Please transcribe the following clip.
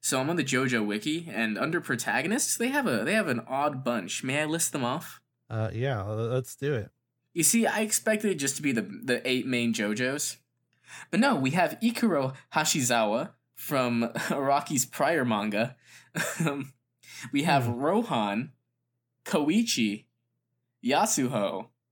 so i'm on the jojo wiki and under protagonists they have a they have an odd bunch may i list them off uh Yeah, let's do it. You see, I expected it just to be the the eight main JoJo's. But no, we have Ikuro Hashizawa from Araki's prior manga. we have hmm. Rohan, Koichi, Yasuho,